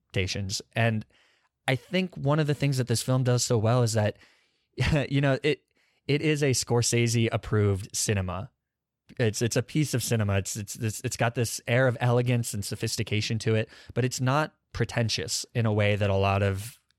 and i think one of the things that this film does so well is that you know it, it is a scorsese approved cinema it's it's a piece of cinema. It's, it's it's it's got this air of elegance and sophistication to it, but it's not pretentious in a way that a lot of